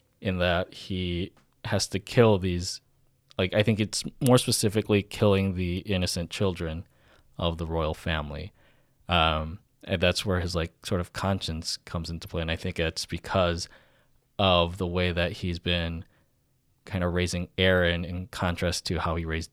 in that he has to kill these like i think it's more specifically killing the innocent children of the royal family um and that's where his like sort of conscience comes into play and i think it's because of the way that he's been kind of raising Aaron in contrast to how he